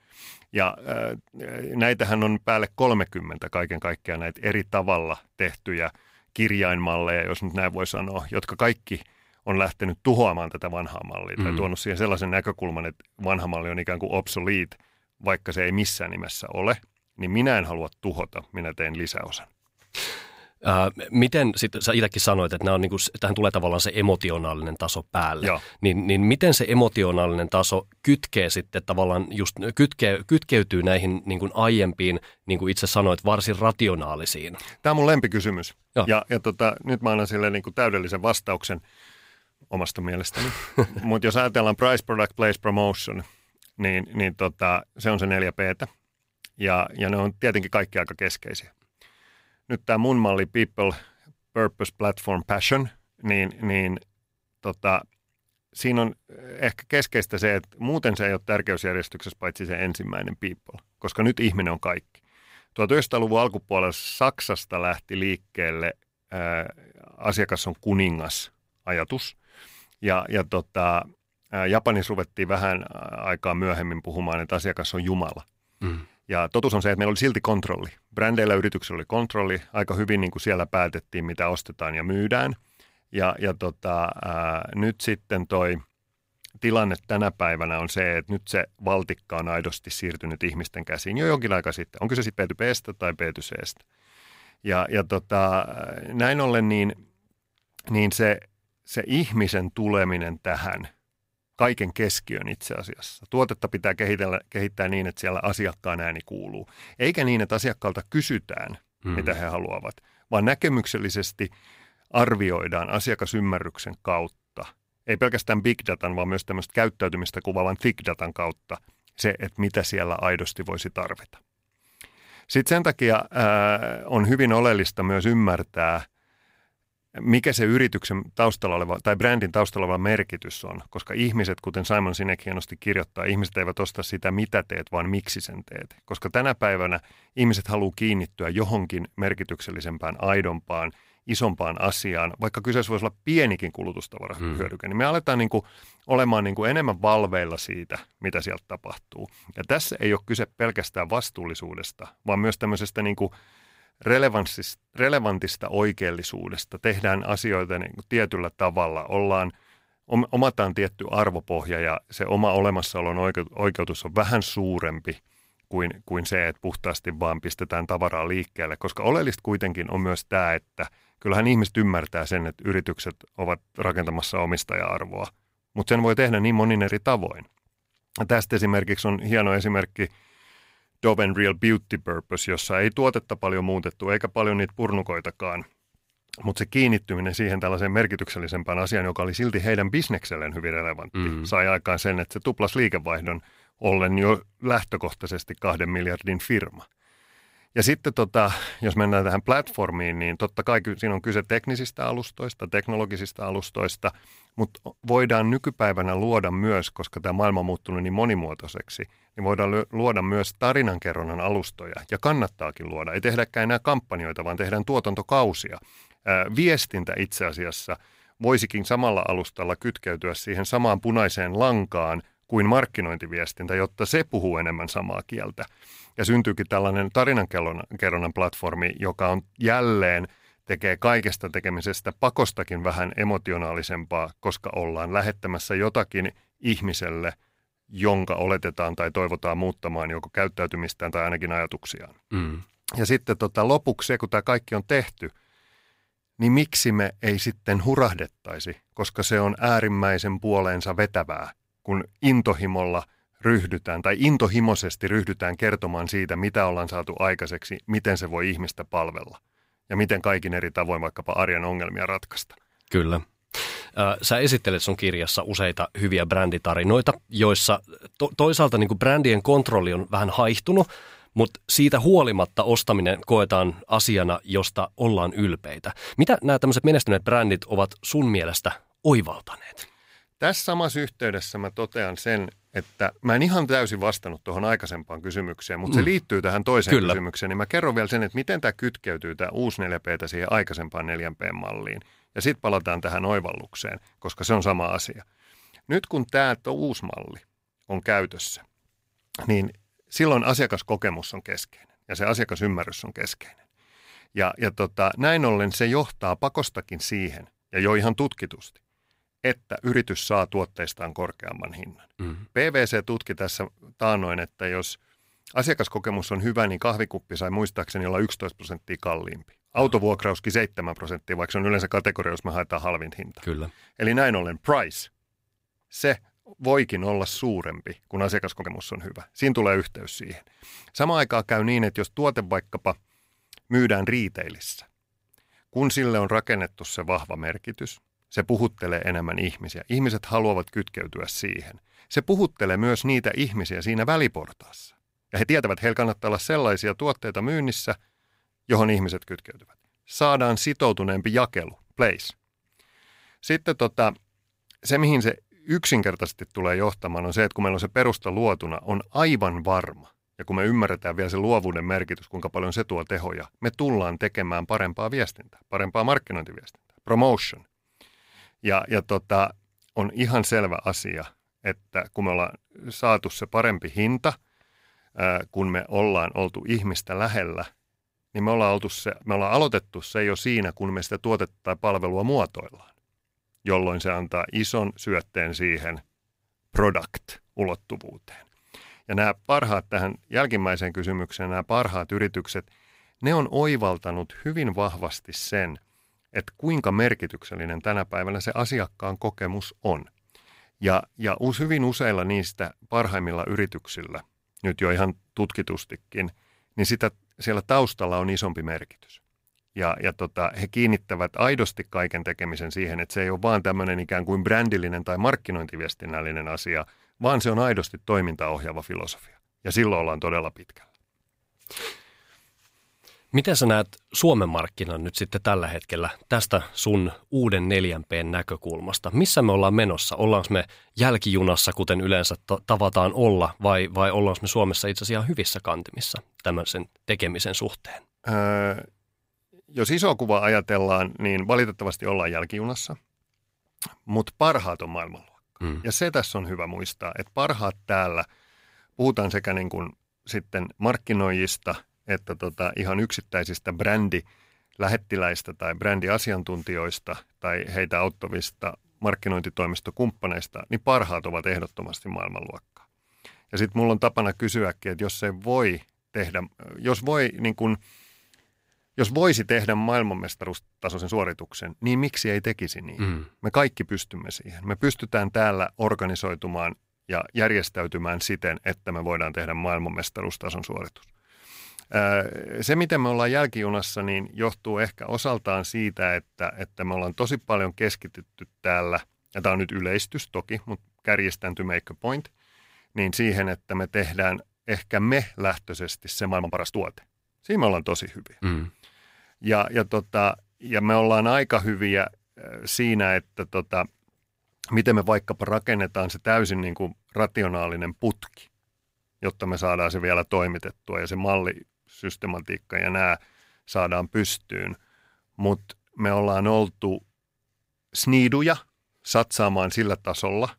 Ja äh, näitähän on päälle 30 kaiken kaikkiaan näitä eri tavalla tehtyjä kirjainmalleja, jos nyt näin voi sanoa, jotka kaikki on lähtenyt tuhoamaan tätä vanhaa mallia. Tai mm-hmm. tuonut siihen sellaisen näkökulman, että vanha malli on ikään kuin obsolete, vaikka se ei missään nimessä ole niin minä en halua tuhota, minä teen lisäosan. Öö, miten sitten sä itsekin sanoit, että on niin kuin, tähän tulee tavallaan se emotionaalinen taso päälle, niin, niin, miten se emotionaalinen taso kytkee sitten tavallaan, just kytkee, kytkeytyy näihin niin aiempiin, niin kuin itse sanoit, varsin rationaalisiin? Tämä on mun lempikysymys, jo. ja, ja tota, nyt mä annan niin täydellisen vastauksen omasta mielestäni, mutta jos ajatellaan price, product, place, promotion, niin, niin tota, se on se neljä ptä ja, ja ne on tietenkin kaikki aika keskeisiä. Nyt tämä mun malli People, Purpose, Platform, Passion, niin, niin tota, siinä on ehkä keskeistä se, että muuten se ei ole tärkeysjärjestyksessä paitsi se ensimmäinen People, koska nyt ihminen on kaikki. 1900-luvun alkupuolella Saksasta lähti liikkeelle ää, asiakas on kuningas-ajatus. Ja, ja tota, ää, Japanissa ruvettiin vähän aikaa myöhemmin puhumaan, että asiakas on jumala mm. Ja totuus on se, että meillä oli silti kontrolli. Brändeillä yrityksellä oli kontrolli aika hyvin, niin kuin siellä päätettiin, mitä ostetaan ja myydään. Ja, ja tota, ää, nyt sitten tuo tilanne tänä päivänä on se, että nyt se valtikka on aidosti siirtynyt ihmisten käsiin jo jonkin aikaa sitten. On kyse sitten ptp tai PTC-stä. Ja, ja tota, näin ollen, niin, niin se, se ihmisen tuleminen tähän, Kaiken keskiön itse asiassa. Tuotetta pitää kehitellä, kehittää niin, että siellä asiakkaan ääni kuuluu. Eikä niin, että asiakkaalta kysytään, mitä mm. he haluavat, vaan näkemyksellisesti arvioidaan asiakasymmärryksen kautta. Ei pelkästään big datan, vaan myös tämmöistä käyttäytymistä kuvaavan big datan kautta se, että mitä siellä aidosti voisi tarvita. Sitten sen takia ää, on hyvin oleellista myös ymmärtää, mikä se yrityksen taustalla oleva tai brändin taustalla oleva merkitys on? Koska ihmiset, kuten Simon Sinek hienosti kirjoittaa, ihmiset eivät osta sitä, mitä teet, vaan miksi sen teet. Koska tänä päivänä ihmiset haluaa kiinnittyä johonkin merkityksellisempään, aidompaan, isompaan asiaan. Vaikka kyseessä voisi olla pienikin kulutustavara hmm. hyödyke, niin me aletaan niinku olemaan niinku enemmän valveilla siitä, mitä sieltä tapahtuu. Ja tässä ei ole kyse pelkästään vastuullisuudesta, vaan myös tämmöisestä. Niinku relevantista oikeellisuudesta, tehdään asioita niin kuin tietyllä tavalla, ollaan omataan tietty arvopohja ja se oma olemassaolon oikeutus on vähän suurempi kuin, kuin se, että puhtaasti vaan pistetään tavaraa liikkeelle, koska oleellista kuitenkin on myös tämä, että kyllähän ihmiset ymmärtää sen, että yritykset ovat rakentamassa omistaja-arvoa, mutta sen voi tehdä niin monin eri tavoin. Ja tästä esimerkiksi on hieno esimerkki, Doven Real Beauty Purpose, jossa ei tuotetta paljon muutettu eikä paljon niitä purnukoitakaan, mutta se kiinnittyminen siihen tällaiseen merkityksellisempään asiaan, joka oli silti heidän bisnekselleen hyvin relevantti, mm-hmm. sai aikaan sen, että se tuplas liikevaihdon ollen jo lähtökohtaisesti kahden miljardin firma. Ja Sitten tota, jos mennään tähän platformiin, niin totta kai siinä on kyse teknisistä alustoista, teknologisista alustoista, mutta voidaan nykypäivänä luoda myös, koska tämä maailma on muuttunut niin monimuotoiseksi, niin voidaan luoda myös tarinankerronnan alustoja ja kannattaakin luoda. Ei tehdäkään enää kampanjoita, vaan tehdään tuotantokausia. Viestintä itse asiassa voisikin samalla alustalla kytkeytyä siihen samaan punaiseen lankaan kuin markkinointiviestintä, jotta se puhuu enemmän samaa kieltä. Ja syntyykin tällainen tarinankerronan platformi, joka on jälleen tekee kaikesta tekemisestä pakostakin vähän emotionaalisempaa, koska ollaan lähettämässä jotakin ihmiselle, jonka oletetaan tai toivotaan muuttamaan joko käyttäytymistään tai ainakin ajatuksiaan. Mm. Ja sitten tota, lopuksi, kun tämä kaikki on tehty, niin miksi me ei sitten hurahdettaisi, koska se on äärimmäisen puoleensa vetävää, kun intohimolla ryhdytään tai intohimoisesti ryhdytään kertomaan siitä, mitä ollaan saatu aikaiseksi, miten se voi ihmistä palvella ja miten kaikin eri tavoin vaikkapa arjen ongelmia ratkaista. Kyllä. Sä esittelet sun kirjassa useita hyviä bränditarinoita, joissa to- toisaalta niinku brändien kontrolli on vähän haihtunut, mutta siitä huolimatta ostaminen koetaan asiana, josta ollaan ylpeitä. Mitä nämä tämmöiset menestyneet brändit ovat sun mielestä oivaltaneet? Tässä samassa yhteydessä mä totean sen, että mä en ihan täysin vastannut tuohon aikaisempaan kysymykseen, mutta se liittyy tähän toiseen Kyllä. kysymykseen. Niin mä kerron vielä sen, että miten tämä kytkeytyy tämä uusi 4 p siihen aikaisempaan 4P-malliin. Ja sitten palataan tähän oivallukseen, koska se on sama asia. Nyt kun tämä uusi malli on käytössä, niin silloin asiakaskokemus on keskeinen ja se asiakasymmärrys on keskeinen. Ja, ja tota, näin ollen se johtaa pakostakin siihen ja jo ihan tutkitusti että yritys saa tuotteistaan korkeamman hinnan. Mm-hmm. PVC tutki tässä taanoin, että jos asiakaskokemus on hyvä, niin kahvikuppi sai muistaakseni olla 11 prosenttia kalliimpi. Autovuokrauskin 7 prosenttia, vaikka se on yleensä kategoria, jos me haetaan halvin hinta. Kyllä. Eli näin ollen price, se voikin olla suurempi, kun asiakaskokemus on hyvä. Siinä tulee yhteys siihen. Sama aikaa käy niin, että jos tuote vaikkapa myydään riiteilissä, kun sille on rakennettu se vahva merkitys, se puhuttelee enemmän ihmisiä. Ihmiset haluavat kytkeytyä siihen. Se puhuttelee myös niitä ihmisiä siinä väliportaassa. Ja he tietävät, että heillä kannattaa olla sellaisia tuotteita myynnissä, johon ihmiset kytkeytyvät. Saadaan sitoutuneempi jakelu. Place. Sitten tota, se, mihin se yksinkertaisesti tulee johtamaan, on se, että kun meillä on se perusta luotuna, on aivan varma, ja kun me ymmärretään vielä se luovuuden merkitys, kuinka paljon se tuo tehoja, me tullaan tekemään parempaa viestintää, parempaa markkinointiviestintää. Promotion. Ja, ja tota, on ihan selvä asia, että kun me ollaan saatu se parempi hinta, ää, kun me ollaan oltu ihmistä lähellä, niin me ollaan, oltu se, me ollaan aloitettu se jo siinä, kun me sitä tuotetta tai palvelua muotoillaan, jolloin se antaa ison syötteen siihen product-ulottuvuuteen. Ja nämä parhaat tähän jälkimmäiseen kysymykseen, nämä parhaat yritykset, ne on oivaltanut hyvin vahvasti sen, että kuinka merkityksellinen tänä päivänä se asiakkaan kokemus on. Ja, ja hyvin useilla niistä parhaimmilla yrityksillä, nyt jo ihan tutkitustikin, niin sitä siellä taustalla on isompi merkitys. Ja, ja tota, he kiinnittävät aidosti kaiken tekemisen siihen, että se ei ole vaan tämmöinen ikään kuin brändillinen tai markkinointiviestinnällinen asia, vaan se on aidosti toimintaohjaava filosofia. Ja silloin ollaan todella pitkällä. Miten sä näet Suomen markkinan nyt sitten tällä hetkellä tästä sun uuden neljän p näkökulmasta? Missä me ollaan menossa? Ollaanko me jälkijunassa, kuten yleensä tavataan olla, vai, vai ollaanko me Suomessa itse asiassa ihan hyvissä kantimissa tämmöisen tekemisen suhteen? Öö, jos iso kuva ajatellaan, niin valitettavasti ollaan jälkijunassa, mutta parhaat on maailmanluokka. Mm. Ja se tässä on hyvä muistaa, että parhaat täällä, puhutaan sekä niin kuin sitten markkinoijista – että tota ihan yksittäisistä brändilähettiläistä tai brändiasiantuntijoista tai heitä auttavista markkinointitoimistokumppaneista, niin parhaat ovat ehdottomasti maailmanluokkaa. Ja sitten mulla on tapana kysyäkin, että jos se voi tehdä, jos, voi niin kun, jos voisi tehdä maailmanmestaruustason suorituksen, niin miksi ei tekisi niin? Mm. Me kaikki pystymme siihen. Me pystytään täällä organisoitumaan ja järjestäytymään siten, että me voidaan tehdä maailmanmestaruustason suoritus. Se, miten me ollaan jälkijunassa, niin johtuu ehkä osaltaan siitä, että että me ollaan tosi paljon keskitytty täällä, ja tämä on nyt yleistys toki, mutta kärjistän to make a point, niin siihen, että me tehdään ehkä me lähtöisesti se maailman paras tuote. Siinä me ollaan tosi hyviä. Mm. Ja, ja, tota, ja me ollaan aika hyviä siinä, että tota, miten me vaikkapa rakennetaan se täysin niin kuin rationaalinen putki jotta me saadaan se vielä toimitettua ja se mallisystematiikka ja nämä saadaan pystyyn. Mutta me ollaan oltu sniiduja satsaamaan sillä tasolla